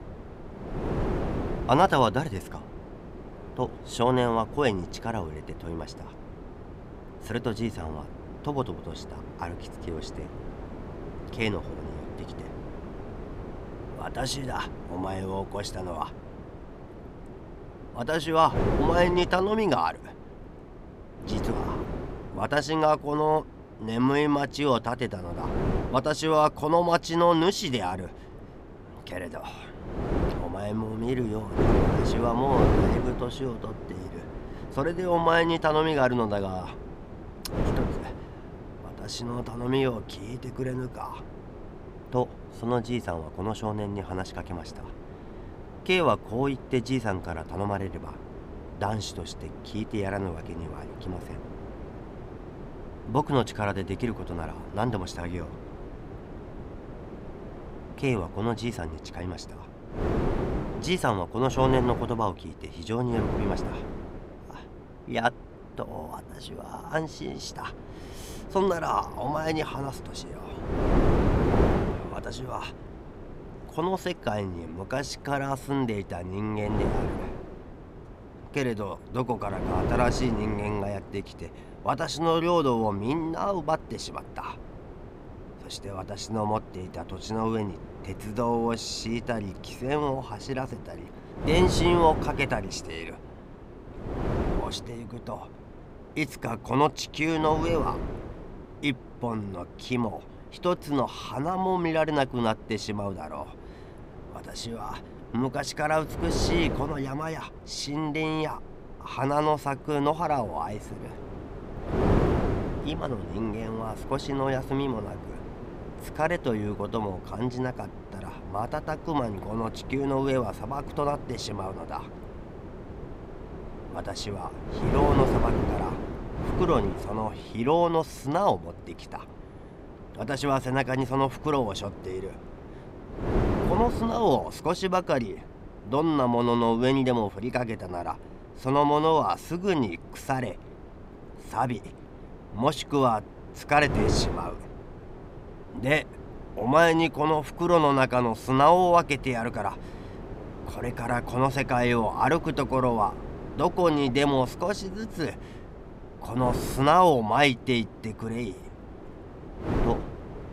「あなたは誰ですか?」と少年は声に力を入れて問いましたそれとじいさんは、とぼとぼとした歩きつきをして、K の方に寄ってきて。私だ、お前を起こしたのは。私は、お前に頼みがある。実は、私がこの眠い町を建てたのだ。私はこの町の主である。けれど、お前も見るように、私はもうだいぶ年を取っている。それでお前に頼みがあるのだが、一つ、私の頼みを聞いてくれぬか」とそのじいさんはこの少年に話しかけました K はこう言ってじいさんから頼まれれば男子として聞いてやらぬわけには行きません僕の力でできることなら何でもしてあげよう K はこのじいさんに誓いましたじいさんはこの少年の言葉を聞いて非常に喜びましたやっと私は安心したそんならお前に話すとしよう。私はこの世界に昔から住んでいた人間であるけれどどこからか新しい人間がやってきて私の領土をみんな奪ってしまったそして私の持っていた土地の上に鉄道を敷いたり汽船を走らせたり電信をかけたりしているこうしていくといつかこの地球の上は一本の木も一つの花も見られなくなってしまうだろう。私は昔から美しいこの山や森林や花の咲く野原を愛する。今の人間は少しの休みもなく疲れということも感じなかったら瞬く間にこの地球の上は砂漠となってしまうのだ。私は疲労の砂漠から。袋にそのの疲労の砂を持ってきた私は背中にその袋を背負っているこの砂を少しばかりどんなものの上にでも振りかけたならそのものはすぐに腐れ錆びもしくは疲れてしまうでお前にこの袋の中の砂を分けてやるからこれからこの世界を歩くところはどこにでも少しずつこの砂をまいていってくれい。と